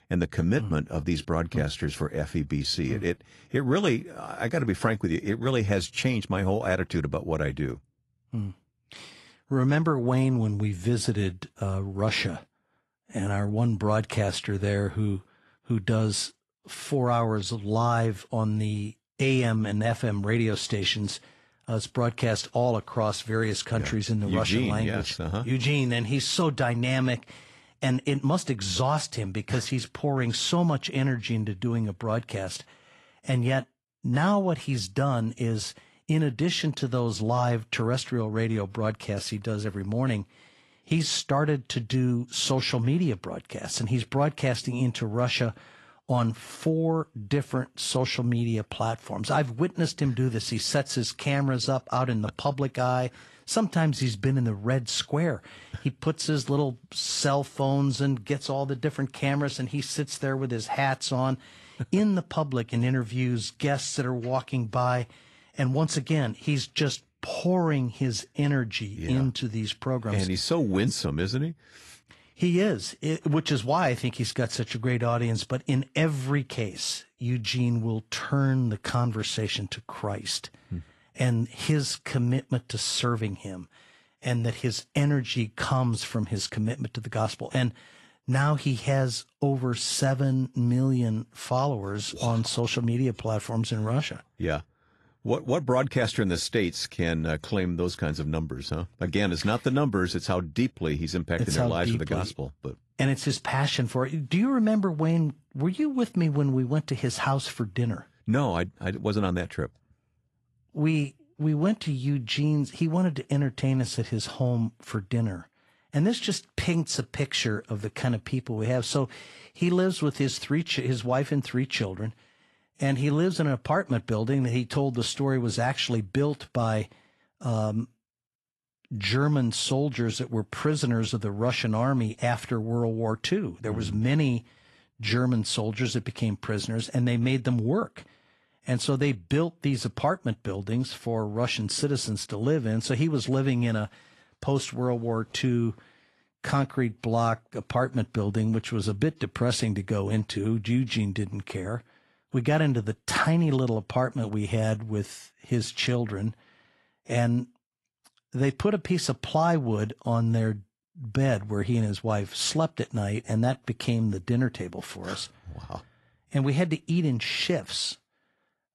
and the commitment mm-hmm. of these broadcasters for FEBC. Mm-hmm. It, it it really I got to be frank with you, it really has changed my whole attitude about what I do. Mm. Remember Wayne when we visited uh, Russia and our one broadcaster there who who does 4 hours live on the AM and FM radio stations? Uh, it's broadcast all across various countries yeah. in the Eugene, Russian language. Yes, uh-huh. Eugene, and he's so dynamic, and it must exhaust him because he's pouring so much energy into doing a broadcast. And yet, now what he's done is, in addition to those live terrestrial radio broadcasts he does every morning, he's started to do social media broadcasts, and he's broadcasting into Russia. On four different social media platforms. I've witnessed him do this. He sets his cameras up out in the public eye. Sometimes he's been in the Red Square. He puts his little cell phones and gets all the different cameras and he sits there with his hats on in the public and interviews guests that are walking by. And once again, he's just pouring his energy yeah. into these programs. And he's so winsome, isn't he? He is, which is why I think he's got such a great audience. But in every case, Eugene will turn the conversation to Christ hmm. and his commitment to serving him, and that his energy comes from his commitment to the gospel. And now he has over 7 million followers yes. on social media platforms in Russia. Yeah. What what broadcaster in the states can uh, claim those kinds of numbers? Huh? Again, it's not the numbers; it's how deeply he's impacting it's their lives with the gospel. But and it's his passion for it. Do you remember Wayne? Were you with me when we went to his house for dinner? No, I I wasn't on that trip. We we went to Eugene's. He wanted to entertain us at his home for dinner, and this just paints a picture of the kind of people we have. So, he lives with his three his wife and three children. And he lives in an apartment building that he told the story was actually built by um, German soldiers that were prisoners of the Russian army after World War II. There mm-hmm. was many German soldiers that became prisoners, and they made them work, and so they built these apartment buildings for Russian citizens to live in. So he was living in a post World War II concrete block apartment building, which was a bit depressing to go into. Eugene didn't care. We got into the tiny little apartment we had with his children, and they put a piece of plywood on their bed where he and his wife slept at night, and that became the dinner table for us. Wow. And we had to eat in shifts.